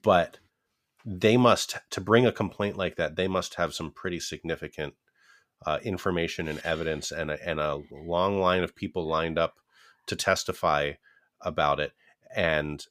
but they must to bring a complaint like that. They must have some pretty significant. Uh, information and evidence and a, and a long line of people lined up to testify about it and